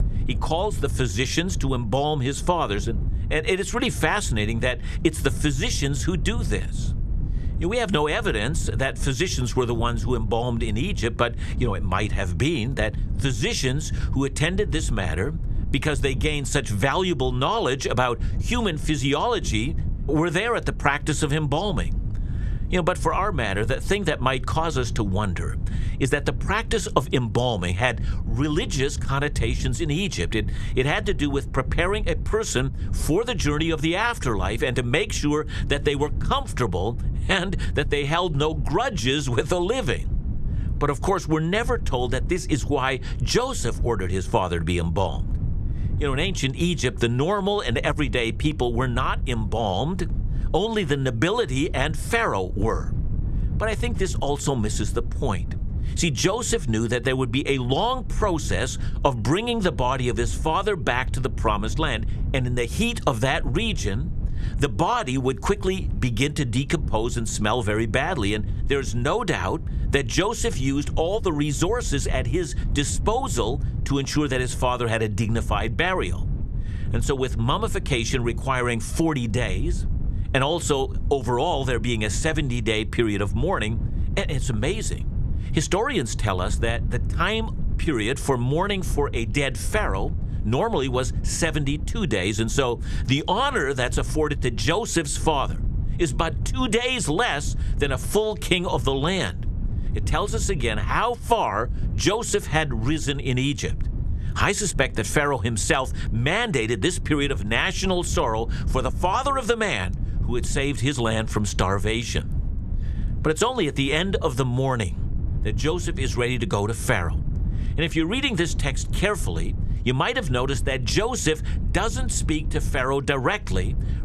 he calls the physicians to embalm his fathers, and, and it's really fascinating that it's the physicians who do this we have no evidence that physicians were the ones who embalmed in Egypt but you know it might have been that physicians who attended this matter because they gained such valuable knowledge about human physiology were there at the practice of embalming you know but for our matter the thing that might cause us to wonder is that the practice of embalming had religious connotations in Egypt it it had to do with preparing a person for the journey of the afterlife and to make sure that they were comfortable and that they held no grudges with the living. But of course, we're never told that this is why Joseph ordered his father to be embalmed. You know, in ancient Egypt, the normal and everyday people were not embalmed, only the nobility and Pharaoh were. But I think this also misses the point. See, Joseph knew that there would be a long process of bringing the body of his father back to the Promised Land, and in the heat of that region, the body would quickly begin to decompose and smell very badly. And there's no doubt that Joseph used all the resources at his disposal to ensure that his father had a dignified burial. And so, with mummification requiring 40 days, and also overall there being a 70 day period of mourning, it's amazing. Historians tell us that the time period for mourning for a dead Pharaoh normally was seventy two days and so the honor that's afforded to joseph's father is but two days less than a full king of the land. it tells us again how far joseph had risen in egypt i suspect that pharaoh himself mandated this period of national sorrow for the father of the man who had saved his land from starvation but it's only at the end of the morning that joseph is ready to go to pharaoh and if you're reading this text carefully. You might have noticed that Joseph doesn't speak to Pharaoh directly.